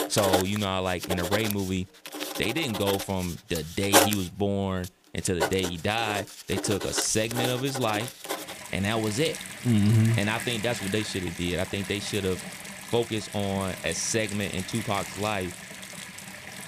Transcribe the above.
so you know like in a ray movie they didn't go from the day he was born until the day he died, they took a segment of his life, and that was it. Mm-hmm. And I think that's what they should have did. I think they should have focused on a segment in Tupac's life,